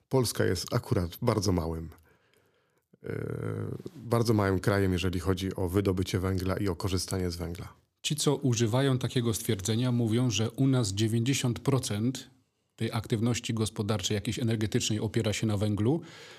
Polska jest akurat bardzo małym yy, bardzo małym krajem, jeżeli chodzi o wydobycie węgla i o korzystanie z węgla. Ci co używają takiego stwierdzenia, mówią, że u nas 90% tej aktywności gospodarczej jakiejś energetycznej opiera się na węglu